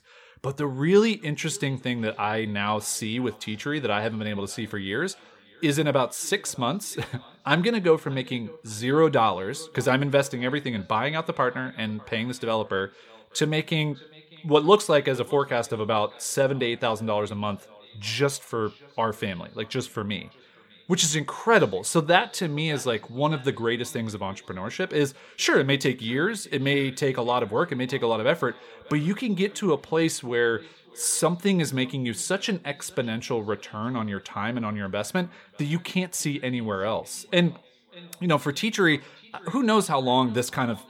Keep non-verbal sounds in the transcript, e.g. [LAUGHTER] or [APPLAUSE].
but the really interesting thing that i now see with Tree that i haven't been able to see for years is in about six months, [LAUGHS] I'm going to go from making zero dollars because I'm investing everything in buying out the partner and paying this developer to making what looks like as a forecast of about seven to eight thousand dollars a month just for our family, like just for me, which is incredible. So, that to me is like one of the greatest things of entrepreneurship is sure, it may take years, it may take a lot of work, it may take a lot of effort, but you can get to a place where something is making you such an exponential return on your time and on your investment that you can't see anywhere else. And, you know, for teachery, who knows how long this kind of